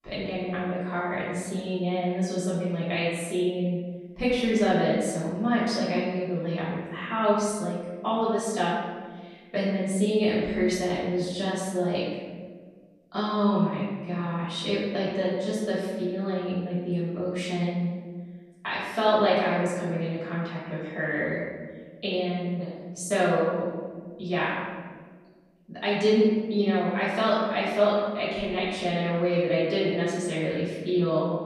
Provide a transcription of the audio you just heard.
and getting out of the car and seeing it and this was something like I had seen pictures of it so much like I knew the layout of the house like all of the stuff and then seeing it in person was just like oh my gosh it like the just the feeling like the emotion i felt like i was coming into contact with her and so yeah i didn't you know i felt i felt a connection in a way that i didn't necessarily feel